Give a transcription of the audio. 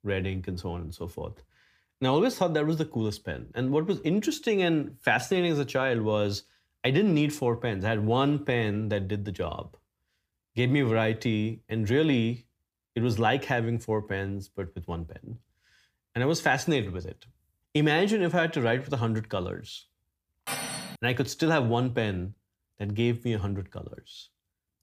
red ink, and so on and so forth. And I always thought that was the coolest pen. And what was interesting and fascinating as a child was I didn't need four pens, I had one pen that did the job. Gave me variety, and really it was like having four pens but with one pen. And I was fascinated with it. Imagine if I had to write with a hundred colors, and I could still have one pen that gave me a hundred colors.